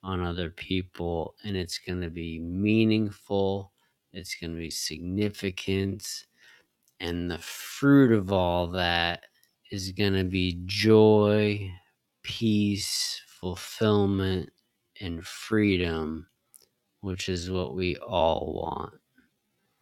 on other people. And it's going to be meaningful, it's going to be significant. And the fruit of all that is going to be joy, peace, fulfillment, and freedom, which is what we all want.